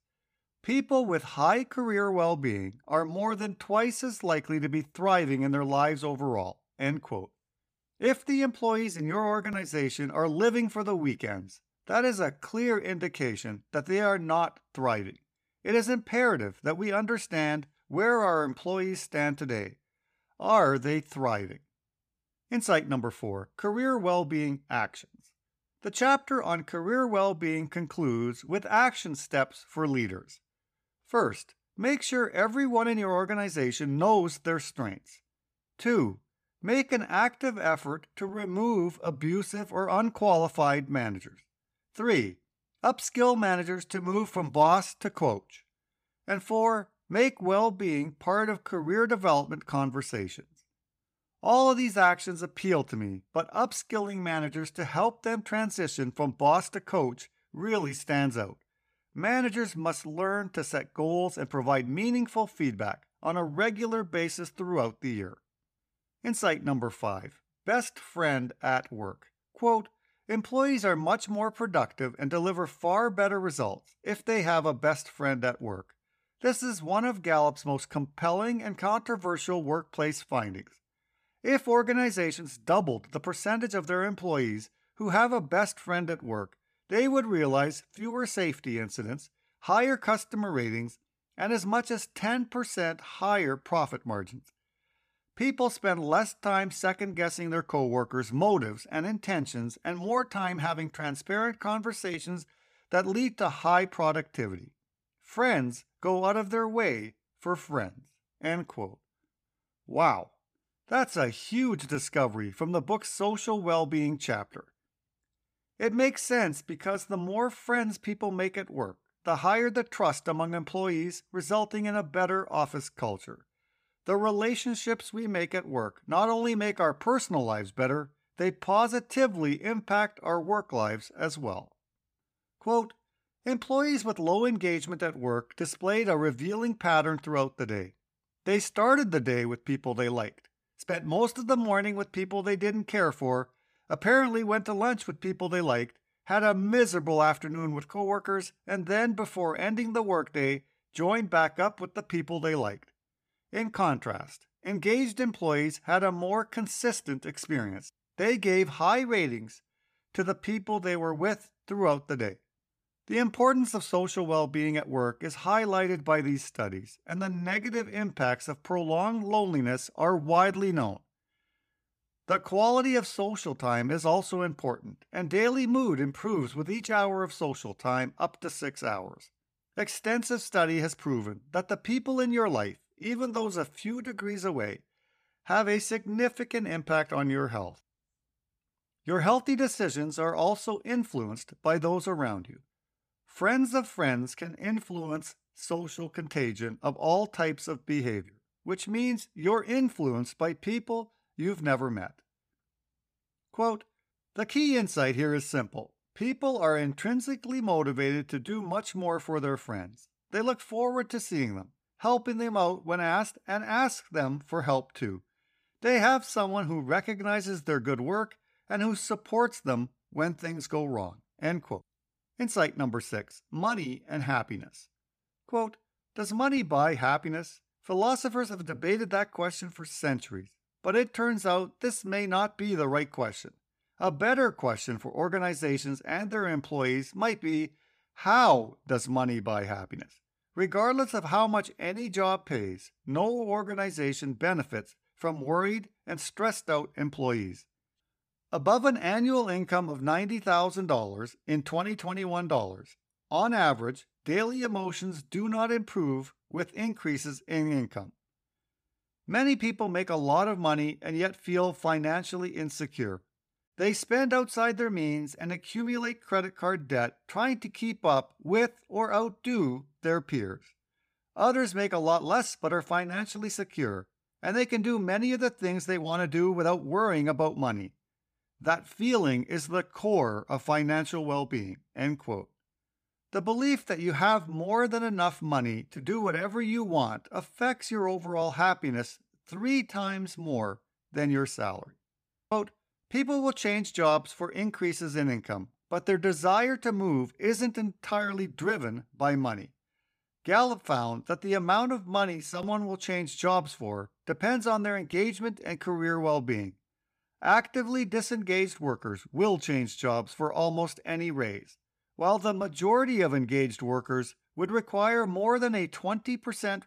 People with high career well being are more than twice as likely to be thriving in their lives overall. End quote. If the employees in your organization are living for the weekends, that is a clear indication that they are not thriving. It is imperative that we understand where our employees stand today. Are they thriving? Insight number four career well being actions. The chapter on career well being concludes with action steps for leaders. First, make sure everyone in your organization knows their strengths. Two, Make an active effort to remove abusive or unqualified managers. Three, upskill managers to move from boss to coach. And four, make well being part of career development conversations. All of these actions appeal to me, but upskilling managers to help them transition from boss to coach really stands out. Managers must learn to set goals and provide meaningful feedback on a regular basis throughout the year. Insight number five, best friend at work. Quote Employees are much more productive and deliver far better results if they have a best friend at work. This is one of Gallup's most compelling and controversial workplace findings. If organizations doubled the percentage of their employees who have a best friend at work, they would realize fewer safety incidents, higher customer ratings, and as much as 10% higher profit margins people spend less time second-guessing their coworkers motives and intentions and more time having transparent conversations that lead to high productivity friends go out of their way for friends. End quote. wow that's a huge discovery from the book's social well-being chapter it makes sense because the more friends people make at work the higher the trust among employees resulting in a better office culture. The relationships we make at work not only make our personal lives better, they positively impact our work lives as well. Quote Employees with low engagement at work displayed a revealing pattern throughout the day. They started the day with people they liked, spent most of the morning with people they didn't care for, apparently went to lunch with people they liked, had a miserable afternoon with coworkers, and then before ending the workday, joined back up with the people they liked. In contrast, engaged employees had a more consistent experience. They gave high ratings to the people they were with throughout the day. The importance of social well being at work is highlighted by these studies, and the negative impacts of prolonged loneliness are widely known. The quality of social time is also important, and daily mood improves with each hour of social time up to six hours. Extensive study has proven that the people in your life even those a few degrees away have a significant impact on your health. Your healthy decisions are also influenced by those around you. Friends of friends can influence social contagion of all types of behavior, which means you're influenced by people you've never met. Quote The key insight here is simple people are intrinsically motivated to do much more for their friends, they look forward to seeing them helping them out when asked and ask them for help too they have someone who recognizes their good work and who supports them when things go wrong. End quote. insight number six money and happiness quote does money buy happiness philosophers have debated that question for centuries but it turns out this may not be the right question a better question for organizations and their employees might be how does money buy happiness. Regardless of how much any job pays, no organization benefits from worried and stressed out employees. Above an annual income of $90,000 in 2021, on average, daily emotions do not improve with increases in income. Many people make a lot of money and yet feel financially insecure. They spend outside their means and accumulate credit card debt trying to keep up with or outdo their peers. Others make a lot less but are financially secure, and they can do many of the things they want to do without worrying about money. That feeling is the core of financial well-being. End quote. The belief that you have more than enough money to do whatever you want affects your overall happiness three times more than your salary. Quote. People will change jobs for increases in income, but their desire to move isn't entirely driven by money. Gallup found that the amount of money someone will change jobs for depends on their engagement and career well being. Actively disengaged workers will change jobs for almost any raise, while the majority of engaged workers would require more than a